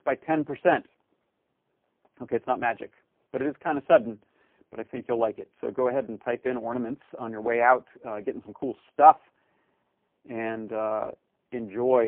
by 10%. Okay, it's not magic, but it is kind of sudden. But I think you'll like it. So go ahead and type in ornaments on your way out, uh, getting some cool stuff and uh, enjoy